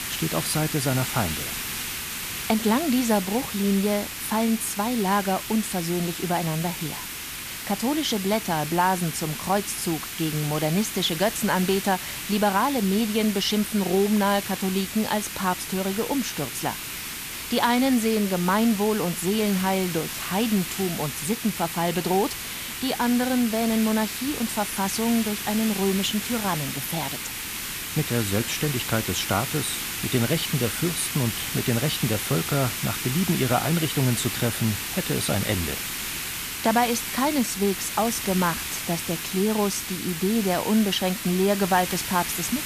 steht auf Seite seiner Feinde. Entlang dieser Bruchlinie fallen zwei Lager unversöhnlich übereinander her. Katholische Blätter blasen zum Kreuzzug gegen modernistische Götzenanbeter, liberale Medien beschimpfen romnahe Katholiken als papsthörige Umstürzler. Die einen sehen Gemeinwohl und Seelenheil durch Heidentum und Sittenverfall bedroht, die anderen wähnen Monarchie und Verfassung durch einen römischen Tyrannen gefährdet. Mit der Selbstständigkeit des Staates, mit den Rechten der Fürsten und mit den Rechten der Völker, nach Belieben ihrer Einrichtungen zu treffen, hätte es ein Ende. Dabei ist keineswegs ausgemacht, dass der Klerus die Idee der unbeschränkten Lehrgewalt des Papstes